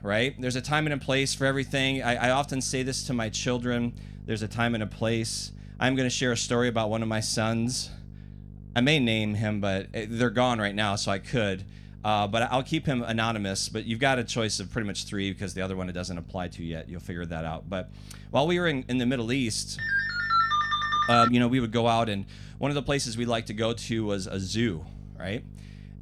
right? There's a time and a place for everything. I, I often say this to my children there's a time and a place. I'm going to share a story about one of my sons. I may name him, but they're gone right now, so I could. Uh, but I'll keep him anonymous. But you've got a choice of pretty much three because the other one it doesn't apply to yet. You'll figure that out. But while we were in, in the Middle East, um, you know, we would go out, and one of the places we like to go to was a zoo, right?